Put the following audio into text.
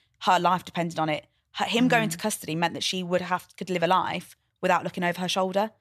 her life depended on it. Her, him mm-hmm. going to custody meant that she would have could live a life without looking over her shoulder.